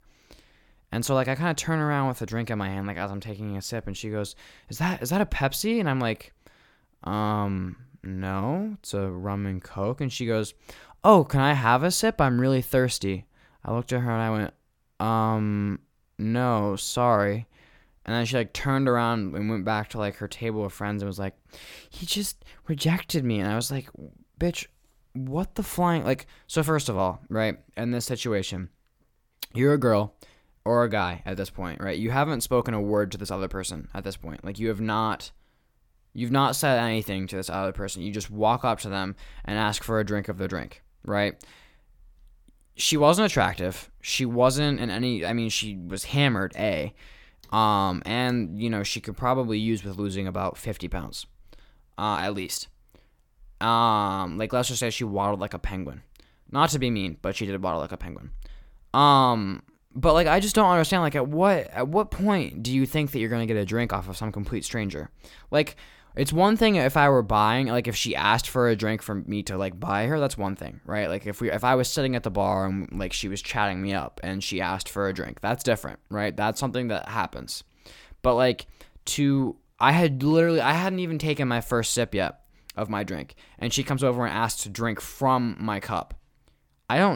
and so like i kind of turn around with a drink in my hand like as i'm taking a sip and she goes is that is that a pepsi and i'm like um no it's a rum and coke and she goes oh can i have a sip i'm really thirsty i looked at her and i went um no, sorry. And then she like turned around and went back to like her table of friends and was like, He just rejected me and I was like, Bitch, what the flying like, so first of all, right, in this situation, you're a girl or a guy at this point, right? You haven't spoken a word to this other person at this point. Like you have not you've not said anything to this other person. You just walk up to them and ask for a drink of the drink, right? She wasn't attractive. She wasn't in any I mean, she was hammered, A. Um, and you know, she could probably use with losing about fifty pounds. Uh, at least. Um, like let's she waddled like a penguin. Not to be mean, but she did waddle like a penguin. Um but like I just don't understand. Like at what at what point do you think that you're gonna get a drink off of some complete stranger? Like it's one thing if I were buying, like if she asked for a drink for me to like buy her, that's one thing, right? Like if we if I was sitting at the bar and like she was chatting me up and she asked for a drink, that's different, right? That's something that happens. But like to I had literally I hadn't even taken my first sip yet of my drink. And she comes over and asks to drink from my cup. I